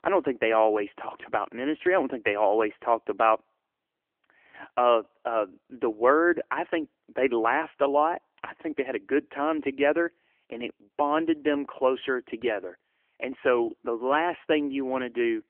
I don't think they always talked about ministry. I don't think they always talked about uh, uh, the word. I think they laughed a lot. I think they had a good time together and it bonded them closer together. And so, the last thing you want to do